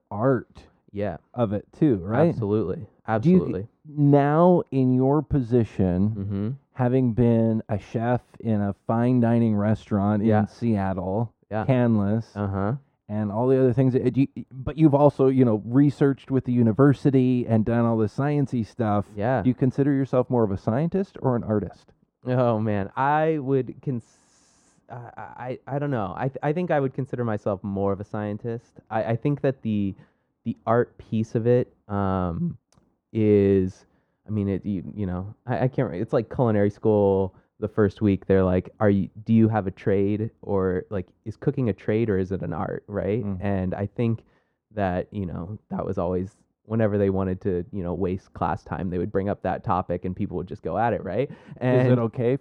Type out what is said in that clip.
art yeah of it too right absolutely absolutely now in your position, mm-hmm. having been a chef in a fine dining restaurant in yeah. Seattle, yeah, huh and all the other things, but you've also you know researched with the university and done all the sciencey stuff. Yeah, Do you consider yourself more of a scientist or an artist? Oh man, I would cons- I, I I don't know. I, th- I think I would consider myself more of a scientist. I, I think that the the art piece of it. um, mm is i mean it you you know i, I can't remember. it's like culinary school the first week they're like are you do you have a trade or like is cooking a trade or is it an art right mm-hmm. and i think that you know that was always whenever they wanted to you know waste class time they would bring up that topic and people would just go at it right and is it okay